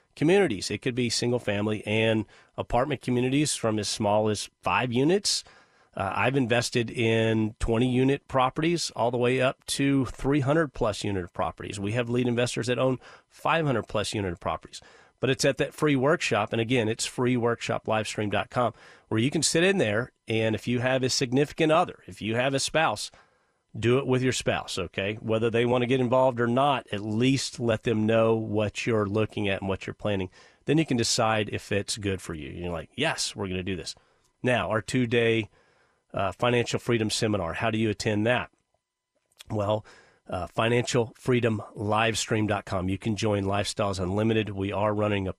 communities. It could be single-family and apartment communities from as small as 5 units. Uh, I've invested in 20 unit properties all the way up to 300 plus unit properties. We have lead investors that own 500 plus unit properties but it's at that free workshop and again it's freeworkshoplivestream.com where you can sit in there and if you have a significant other if you have a spouse do it with your spouse okay whether they want to get involved or not at least let them know what you're looking at and what you're planning then you can decide if it's good for you you're like yes we're going to do this now our two-day uh, financial freedom seminar how do you attend that well uh, Livestream.com. You can join Lifestyles Unlimited. We are running a